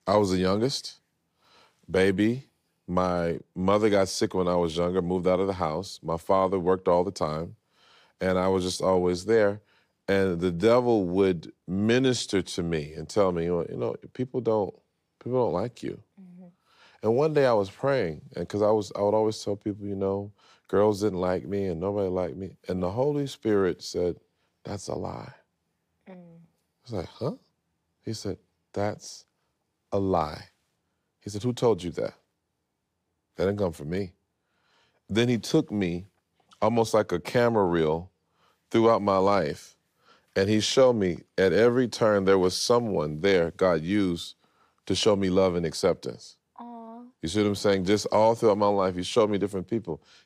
i was the youngest baby my mother got sick when i was younger moved out of the house my father worked all the time and i was just always there and the devil would minister to me and tell me you know, you know people don't people don't like you mm-hmm. and one day i was praying and because i was i would always tell people you know Girls didn't like me and nobody liked me. And the Holy Spirit said, That's a lie. Mm. I was like, Huh? He said, That's a lie. He said, Who told you that? That didn't come from me. Then he took me almost like a camera reel throughout my life and he showed me at every turn there was someone there God used to show me love and acceptance. You see what I'm saying? Just all throughout my life, he showed me different people.